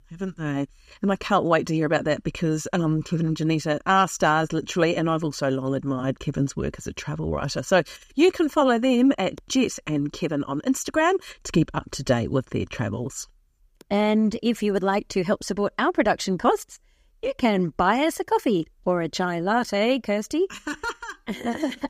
haven't they? And I can't wait to hear about that because, um, Kevin and Janita are stars, literally. And I've also long admired Kevin's work as a travel writer. So you can follow them at Jess and Kevin on Instagram to keep up to date with their travels. And if you would like to help support our production costs, you can buy us a coffee or a chai latte, Kirsty,